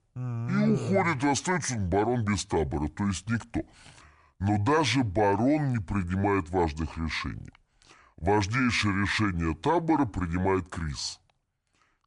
И уходит и остается он барон без табора то есть никто. Но даже барон не принимает важных решений. Важнейшее решение табора принимает Крис.